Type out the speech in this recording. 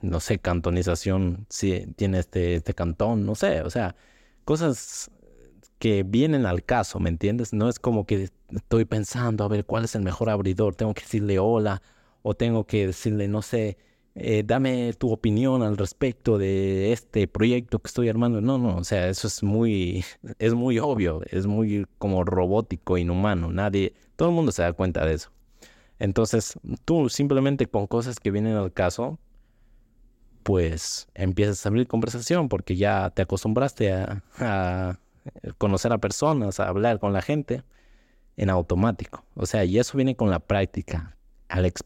no sé, cantonización si tiene este, este cantón, no sé, o sea, cosas que vienen al caso, ¿me entiendes? No es como que estoy pensando a ver cuál es el mejor abridor, tengo que decirle hola o tengo que decirle, no sé. Eh, dame tu opinión al respecto de este proyecto que estoy armando no no o sea eso es muy es muy obvio es muy como robótico inhumano nadie todo el mundo se da cuenta de eso entonces tú simplemente con cosas que vienen al caso pues empiezas a abrir conversación porque ya te acostumbraste a, a conocer a personas a hablar con la gente en automático o sea y eso viene con la práctica al